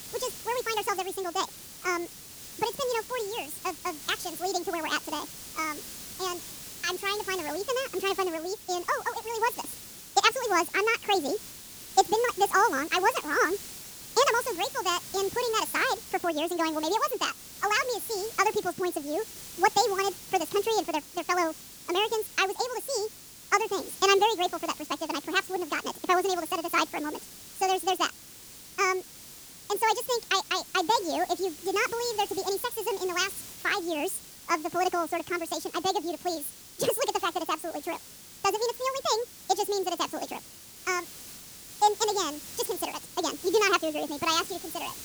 which is where we find ourselves every single day. Um, but it's been you know forty years of of actions leading to where we're at today. Um, and I'm trying to find the relief in that. I'm trying to find the relief in oh oh it really was this. It absolutely was. I'm not crazy. It's been like this all along. I wasn't wrong. And I'm also grateful that in putting that aside for four years and going, well, maybe it wasn't that, allowed me to see other people's points of view, what they wanted for this country and for their, their fellow Americans. I was able to see other things. And I'm very grateful for that perspective. And I perhaps wouldn't have gotten it if I wasn't able to set it aside for a moment. So there's there's that. Um and so I just think I, I I beg you, if you did not believe there to be any sexism in the last five years of the political sort of conversation, I beg of you to please just look at the fact that it's absolutely true. Doesn't mean it's the only thing. It just means that it's absolutely true. Um and and again, just consider it. Again, you do not have to agree with me, but I ask you to consider it.